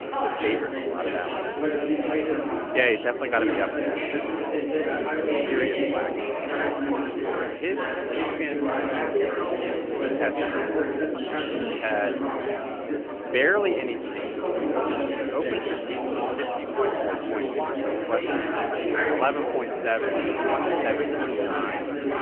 the favorite on a lot of ballots yeah he's definitely got to be up there i mean it's just a, a serious lack of candidates for this year his his fantasy points you know he's had some crazy games this year he's had barely any stinkers. So he opened he opened the season with 50.4 points against Northwestern, 11.7, 27.9,